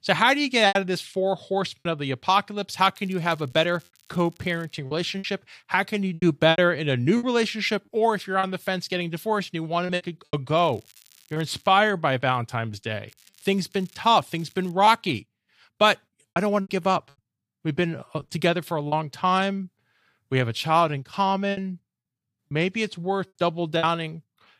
So how do you get out of this four horsemen of the apocalypse? How can you have a better co-parenting relationship? How can you do better in a new relationship or if you're on the fence getting divorced and you want to make a, a go? You're inspired by Valentine's Day. Things been tough, things been rocky, but I don't want to give up. We've been together for a long time. We have a child in common. Maybe it's worth double downing